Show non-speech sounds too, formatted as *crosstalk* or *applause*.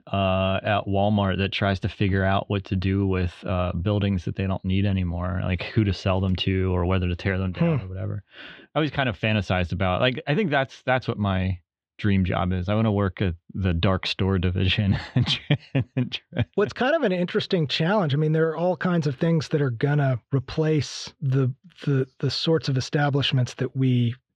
uh, at Walmart that tries to figure out what to do with uh, buildings that they don't need anymore, like who to sell them to or whether to tear them down hmm. or whatever. I always kind of fantasized about, it. like, I think that's that's what my dream job is. I want to work at the Dark Store Division. *laughs* What's well, kind of an interesting challenge? I mean, there are all kinds of things that are gonna replace the the the sorts of establishments that we.